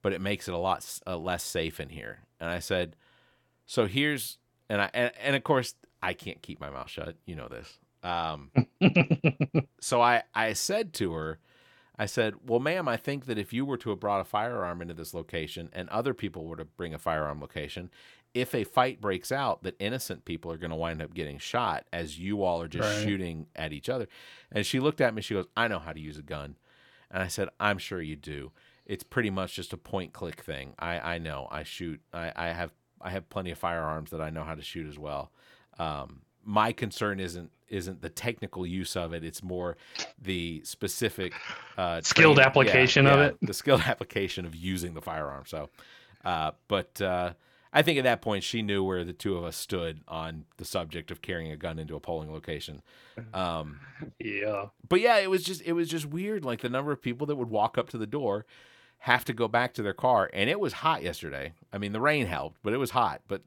but it makes it a lot s- uh, less safe in here. And I said, so here's and I and, and of course I can't keep my mouth shut, you know this. Um, so I, I said to her, I said, well, ma'am, I think that if you were to have brought a firearm into this location and other people were to bring a firearm location. If a fight breaks out that innocent people are gonna wind up getting shot as you all are just right. shooting at each other. And she looked at me, she goes, I know how to use a gun. And I said, I'm sure you do. It's pretty much just a point click thing. I, I know I shoot. I, I have I have plenty of firearms that I know how to shoot as well. Um, my concern isn't isn't the technical use of it, it's more the specific uh, skilled train. application yeah, of yeah, it. The skilled application of using the firearm. So uh but uh I think at that point she knew where the two of us stood on the subject of carrying a gun into a polling location. Um, yeah, but yeah, it was just it was just weird like the number of people that would walk up to the door have to go back to their car and it was hot yesterday. I mean, the rain helped, but it was hot, but